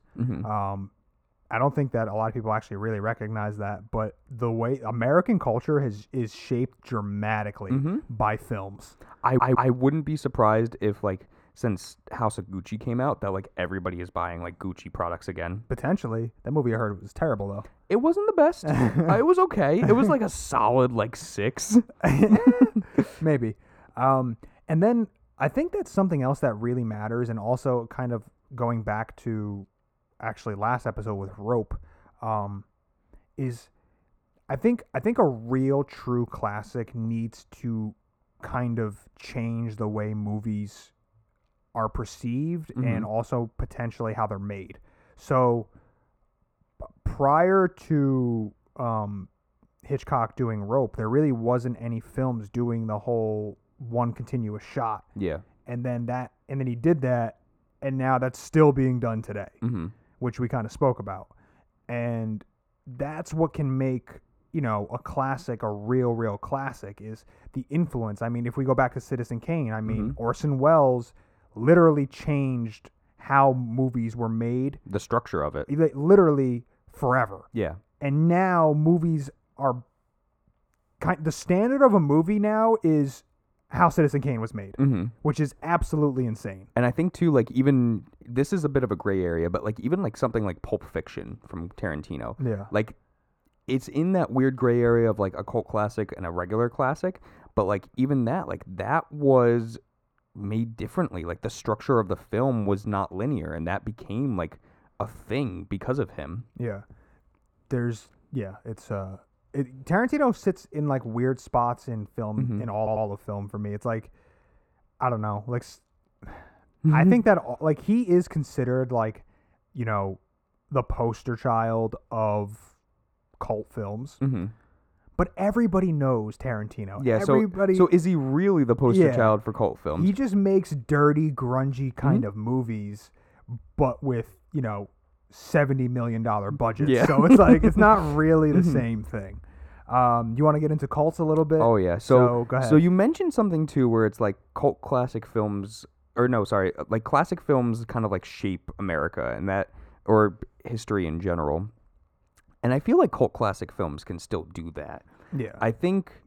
mm-hmm. um I don't think that a lot of people actually really recognize that, but the way American culture has is shaped dramatically mm-hmm. by films. I wouldn't be surprised if like since House of Gucci came out that like everybody is buying like Gucci products again. Potentially. That movie I heard was terrible though. It wasn't the best. it was okay. It was like a solid like six. Maybe. Um, and then I think that's something else that really matters and also kind of going back to Actually, last episode with Rope, um, is I think I think a real true classic needs to kind of change the way movies are perceived mm-hmm. and also potentially how they're made. So prior to um, Hitchcock doing Rope, there really wasn't any films doing the whole one continuous shot. Yeah, and then that, and then he did that, and now that's still being done today. Mm-hmm which we kind of spoke about and that's what can make you know a classic a real real classic is the influence i mean if we go back to citizen kane i mean mm-hmm. orson welles literally changed how movies were made the structure of it literally forever yeah and now movies are kind the standard of a movie now is how citizen kane was made mm-hmm. which is absolutely insane and i think too like even this is a bit of a gray area, but like even like something like Pulp Fiction from Tarantino, yeah, like it's in that weird gray area of like a cult classic and a regular classic. But like even that, like that was made differently. Like the structure of the film was not linear and that became like a thing because of him. Yeah, there's yeah, it's uh, it, Tarantino sits in like weird spots in film mm-hmm. in all of film for me. It's like, I don't know, like. Mm-hmm. I think that like he is considered like, you know, the poster child of cult films, mm-hmm. but everybody knows Tarantino. Yeah, everybody... so so is he really the poster yeah. child for cult films? He just makes dirty, grungy kind mm-hmm. of movies, but with you know seventy million dollar budget. Yeah. So it's like it's not really the mm-hmm. same thing. Um, you want to get into cults a little bit? Oh yeah. So so, go ahead. so you mentioned something too, where it's like cult classic films. Or no sorry like classic films kind of like shape america and that or history in general and i feel like cult classic films can still do that yeah i think